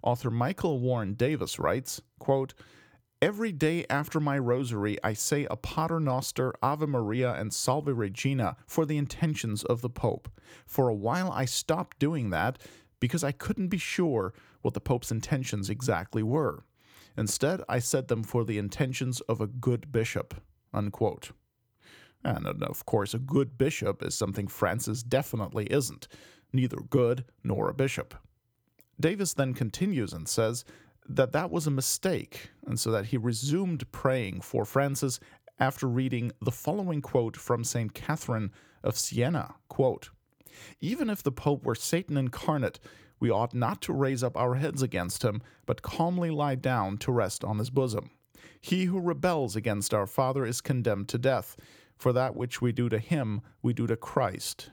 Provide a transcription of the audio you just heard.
author Michael Warren Davis writes, quote, Every day after my rosary, I say a paternoster, ave maria, and salve regina for the intentions of the pope. For a while, I stopped doing that because I couldn't be sure what the pope's intentions exactly were. Instead, I said them for the intentions of a good bishop. Unquote. And of course, a good bishop is something Francis definitely isn't neither good nor a bishop. Davis then continues and says, that that was a mistake and so that he resumed praying for Francis after reading the following quote from St Catherine of Siena quote even if the pope were satan incarnate we ought not to raise up our heads against him but calmly lie down to rest on his bosom he who rebels against our father is condemned to death for that which we do to him we do to christ